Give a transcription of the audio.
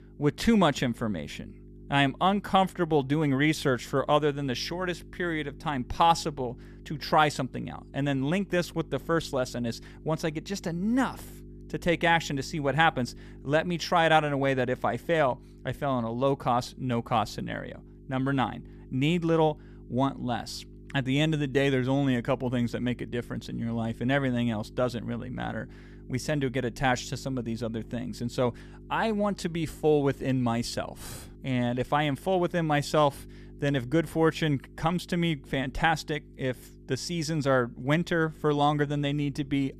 with too much information. I am uncomfortable doing research for other than the shortest period of time possible to try something out. And then link this with the first lesson is once I get just enough. To take action to see what happens, let me try it out in a way that if I fail, I fail in a low cost, no cost scenario. Number nine, need little, want less. At the end of the day, there's only a couple things that make a difference in your life, and everything else doesn't really matter. We tend to get attached to some of these other things. And so I want to be full within myself. And if I am full within myself, then if good fortune comes to me, fantastic. If the seasons are winter for longer than they need to be,